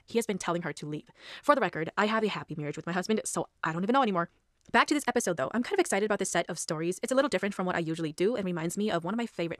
he has been telling her to leave. For the record, I have a happy marriage with my husband, so I don't even know anymore. Back to this episode though, I'm kind of excited about this set of stories. It's a little different from what I usually do and reminds me of one of my favorite